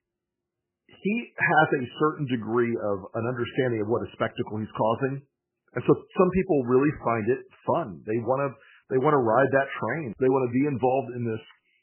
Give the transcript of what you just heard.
he has a certain degree of an understanding of what a spectacle he's causing, and so some people really find it fun. They want to they want to ride that train. They want to be involved in this